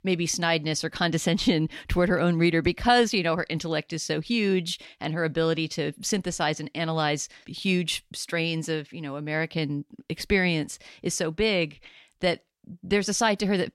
maybe snideness or condescension toward her own reader because you know her intellect is so huge and her ability to synthesize and analyze huge strains of you know american experience is so big that there's a side to her that,